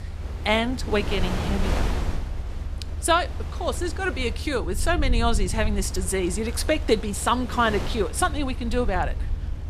and we're getting heavier. So, of course, there's got to be a cure with so many Aussies having this disease. You'd expect there'd be some kind of cure, something we can do about it.